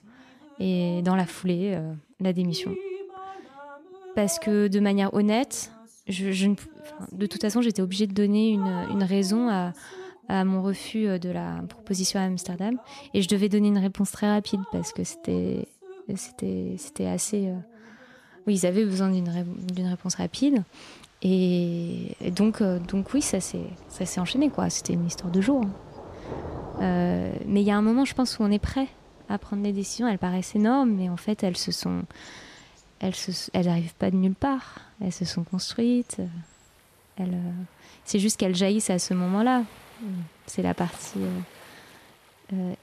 et dans la foulée euh, la démission. Parce que de manière honnête... Je, je, de toute façon j'étais obligée de donner une, une raison à, à mon refus de la proposition à Amsterdam et je devais donner une réponse très rapide parce que c'était c'était c'était assez euh, oui ils avaient besoin d'une, d'une réponse rapide et, et donc euh, donc oui ça c'est ça s'est enchaîné quoi c'était une histoire de jour. Hein. Euh, mais il y a un moment je pense où on est prêt à prendre des décisions elles paraissent énormes mais en fait elles se sont elles n'arrivent pas de nulle part. Elles se sont construites. Elles, c'est juste qu'elles jaillissent à ce moment-là. C'est la partie euh,